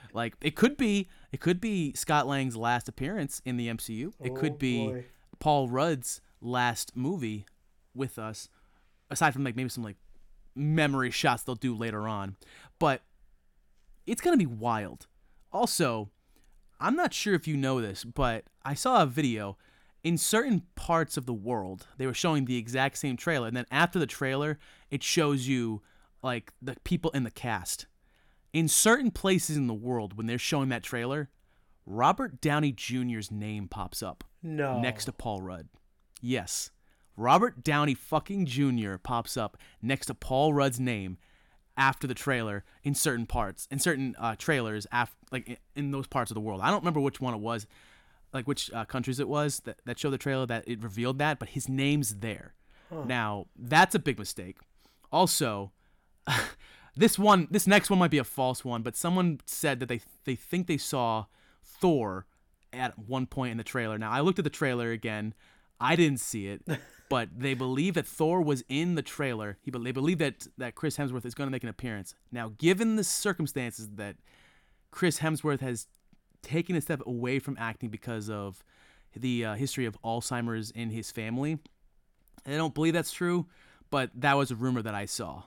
like it could be it could be Scott Lang's last appearance in the MCU oh it could be boy. Paul Rudd's last movie with us aside from like maybe some like memory shots they'll do later on but it's going to be wild also i'm not sure if you know this but i saw a video in certain parts of the world they were showing the exact same trailer and then after the trailer it shows you like the people in the cast in certain places in the world, when they're showing that trailer, Robert Downey Jr.'s name pops up no. next to Paul Rudd. Yes, Robert Downey fucking Jr. pops up next to Paul Rudd's name after the trailer in certain parts, in certain uh, trailers, af- like in those parts of the world. I don't remember which one it was, like which uh, countries it was that, that showed the trailer that it revealed that, but his name's there. Huh. Now that's a big mistake. Also. This one, this next one might be a false one, but someone said that they th- they think they saw Thor at one point in the trailer. Now I looked at the trailer again, I didn't see it, but they believe that Thor was in the trailer. He, be- they believe that that Chris Hemsworth is going to make an appearance. Now, given the circumstances that Chris Hemsworth has taken a step away from acting because of the uh, history of Alzheimer's in his family, and they don't believe that's true. But that was a rumor that I saw